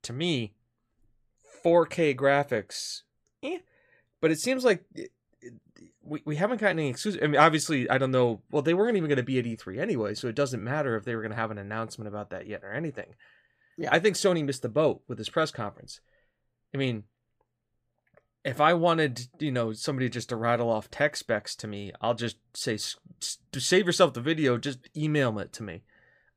to me, 4K graphics, eh. but it seems like. It, it, we haven't gotten any excuse i mean obviously i don't know well they weren't even going to be at e3 anyway so it doesn't matter if they were going to have an announcement about that yet or anything yeah i think sony missed the boat with this press conference i mean if i wanted you know somebody just to rattle off tech specs to me i'll just say to save yourself the video just email it to me